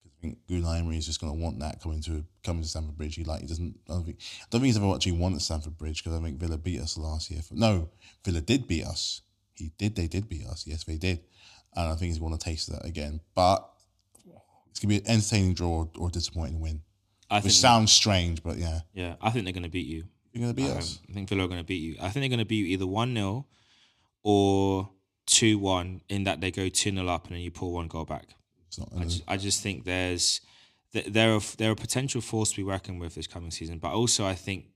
I think Goula is just going to want that coming to coming to Stamford Bridge he, like, he doesn't I don't think, I don't think he's ever actually won at Stamford Bridge because I think Villa beat us last year for, no Villa did beat us he did, they did beat us. Yes, they did. And I think he's going to taste that again. But it's going to be an entertaining draw or a disappointing win. It sounds strange, but yeah. Yeah, I think they're going to beat you. They're going to beat I us. Don't. I think they're going to beat you. I think they're going to beat you either 1-0 or 2-1 in that they go 2-0 up and then you pull one goal back. It's not a I, just, I just think there's, they're a, they're a potential force to be working with this coming season. But also I think,